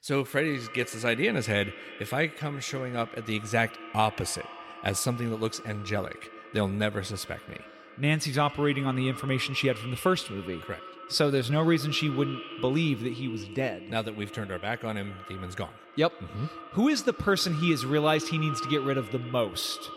so Freddy gets this idea in his head if I come showing up at the exact opposite as something that looks angelic they'll never suspect me. Nancy's operating on the information she had from the first movie. Correct so there's no reason she wouldn't believe that he was dead now that we've turned our back on him demon's gone yep mm-hmm. who is the person he has realized he needs to get rid of the most